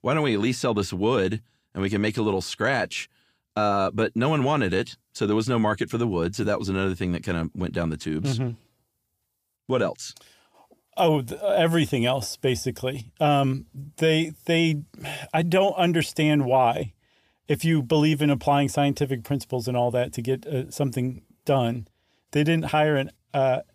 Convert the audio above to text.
why don't we at least sell this wood and we can make a little scratch uh, but no one wanted it so there was no market for the wood so that was another thing that kind of went down the tubes mm-hmm. what else oh the, everything else basically um, they they i don't understand why if you believe in applying scientific principles and all that to get uh, something done they didn't hire an